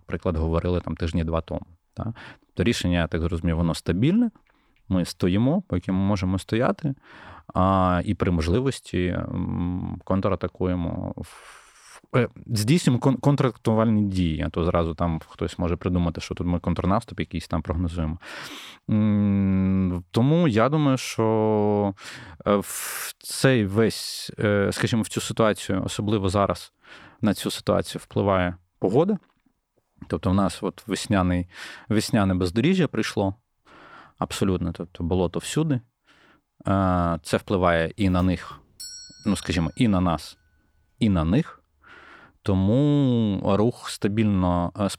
говорили там тижні два тому. Так? Тобто рішення, я так зрозумів, воно стабільне. Ми стоїмо, по яким ми можемо стояти, і при можливості контратакуємо в. Здійснюємо контрактувальні дії, а то зразу там хтось може придумати, що тут ми контрнаступ, якийсь там прогнозуємо. Тому я думаю, що в цей весь, скажімо, в цю ситуацію, особливо зараз, на цю ситуацію впливає погода. Тобто, в нас от весняний, весняне бездоріжжя прийшло абсолютно. Тобто, болото всюди. Це впливає і на них ну, скажімо, і на нас, і на них. Тому рух стабільно